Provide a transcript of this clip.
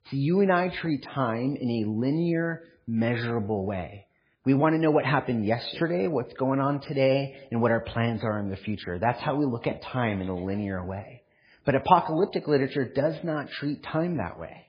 See, so you and I treat time in a linear, measurable way. We want to know what happened yesterday, what's going on today, and what our plans are in the future. That's how we look at time in a linear way. But apocalyptic literature does not treat time that way.